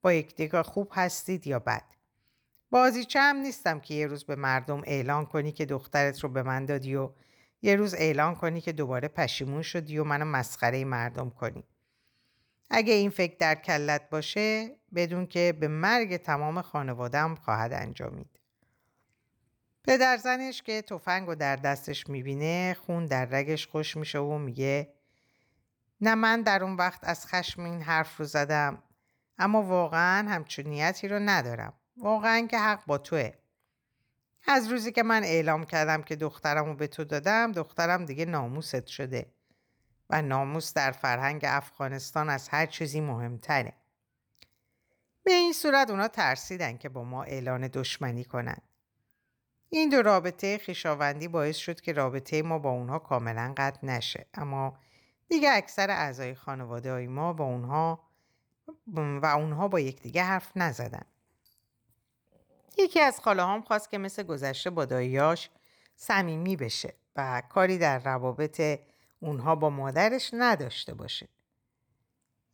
با خوب هستید یا بد بازی نیستم که یه روز به مردم اعلان کنی که دخترت رو به من دادی و یه روز اعلان کنی که دوباره پشیمون شدی و منو مسخره مردم کنی اگه این فکر در کلت باشه بدون که به مرگ تمام خانوادم خواهد انجامید پدر زنش که توفنگ و در دستش میبینه خون در رگش خوش میشه و میگه نه من در اون وقت از خشم این حرف رو زدم اما واقعا همچونیتی رو ندارم. واقعا که حق با توه. از روزی که من اعلام کردم که دخترم رو به تو دادم دخترم دیگه ناموست شده و ناموس در فرهنگ افغانستان از هر چیزی مهمتره. به این صورت اونا ترسیدن که با ما اعلان دشمنی کنند. این دو رابطه خیشاوندی باعث شد که رابطه ما با اونها کاملا قطع نشه اما دیگه اکثر اعضای خانواده های ما با اونها و اونها با یکدیگه حرف نزدن یکی از خاله هم خواست که مثل گذشته با داییاش صمیمی بشه و کاری در روابط اونها با مادرش نداشته باشه